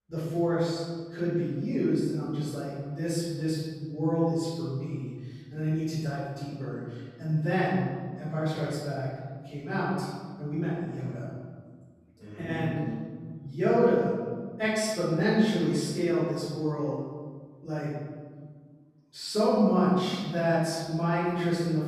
the force could be used and i'm just like this this world is for me and then i need to dive deeper and then empire strikes back came out and we met yoda mm-hmm, and mm-hmm. yoda exponentially scaled this world like so much that my interest in the